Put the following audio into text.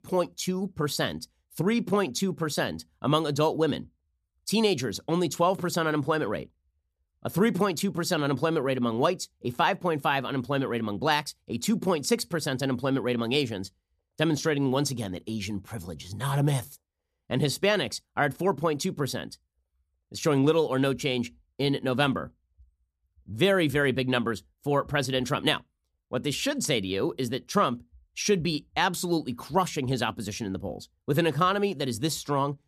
3.2%, 3.2% among adult women. Teenagers only 12% unemployment rate. A 3.2% unemployment rate among whites, a 5.5 unemployment rate among blacks, a 2.6% unemployment rate among Asians. Demonstrating once again that Asian privilege is not a myth. And Hispanics are at 4.2%. It's showing little or no change in November. Very, very big numbers for President Trump. Now, what this should say to you is that Trump should be absolutely crushing his opposition in the polls. With an economy that is this strong,